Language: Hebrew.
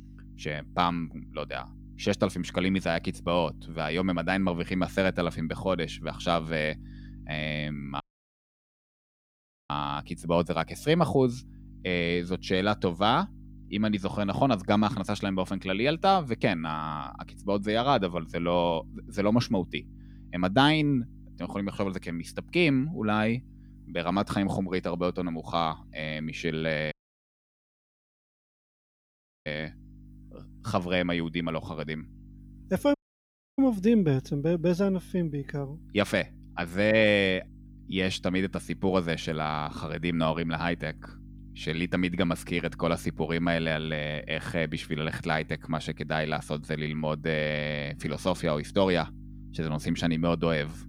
שפעם, לא יודע, ששת אלפים שקלים מזה היה קצבאות, והיום הם עדיין מרוויחים עשרת אלפים בחודש, ועכשיו אה, אה, הקצבאות זה רק עשרים אחוז, אה, זאת שאלה טובה, אם אני זוכר נכון, אז גם ההכנסה שלהם באופן כללי עלתה, וכן, ה- הקצבאות זה ירד, אבל זה לא, זה לא משמעותי. הם עדיין... אתם יכולים לחשוב על זה כמסתפקים אולי ברמת חיים חומרית הרבה יותר נמוכה משל חבריהם היהודים הלא חרדים. איפה הם עובדים בעצם? באיזה ענפים בעיקר? יפה. אז יש תמיד את הסיפור הזה של החרדים נוערים להייטק, שלי תמיד גם מזכיר את כל הסיפורים האלה על איך בשביל ללכת להייטק מה שכדאי לעשות זה ללמוד פילוסופיה או היסטוריה, שזה נושאים שאני מאוד אוהב,